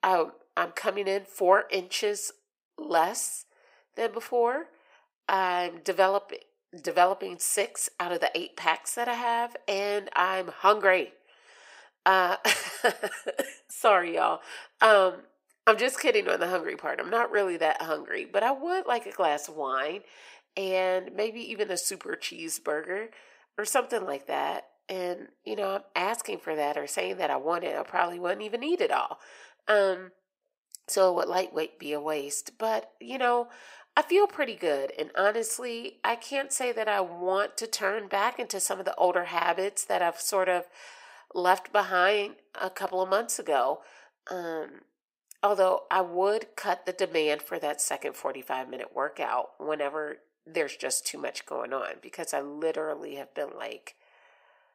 Um I'm I'm coming in four inches less than before. I'm developing developing six out of the eight packs that I have, and I'm hungry. Uh, sorry y'all. Um, I'm just kidding on the hungry part. I'm not really that hungry, but I would like a glass of wine, and maybe even a super cheeseburger, or something like that. And you know, I'm asking for that or saying that I want it. I probably wouldn't even eat it all. Um, so it would lightweight be a waste? But you know, I feel pretty good, and honestly, I can't say that I want to turn back into some of the older habits that I've sort of left behind a couple of months ago um although i would cut the demand for that second 45 minute workout whenever there's just too much going on because i literally have been like